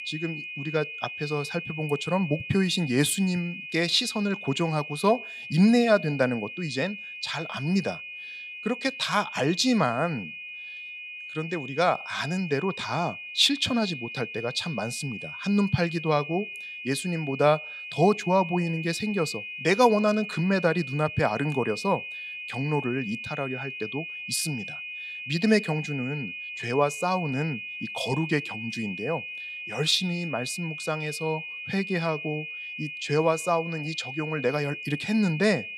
지금 우리가 앞에서 살펴본 것처럼 목표이신 예수님께 시선을 고정하고서 인내해야 된다는 것도 이젠 잘 압니다. 그렇게 다 알지만 그런데 우리가 아는 대로 다 실천하지 못할 때가 참 많습니다. 한눈팔기도 하고 예수님보다 더 좋아 보이는 게 생겨서 내가 원하는 금메달이 눈앞에 아른거려서 경로를 이탈하려 할 때도 있습니다. 믿음의 경주는 죄와 싸우는 이 거룩의 경주인데요. 열심히 말씀묵상에서 회개하고 이 죄와 싸우는 이 적용을 내가 열, 이렇게 했는데